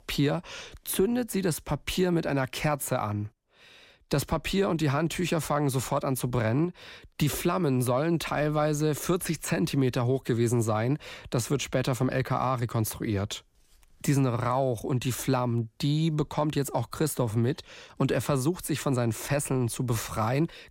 zündet sie das Papier mit einer Kerze an. Das Papier und die Handtücher fangen sofort an zu brennen. Die Flammen sollen teilweise 40 cm hoch gewesen sein. Das wird später vom LKA rekonstruiert. Diesen Rauch und die Flammen, die bekommt jetzt auch Christoph mit und er versucht sich von seinen Fesseln zu befreien.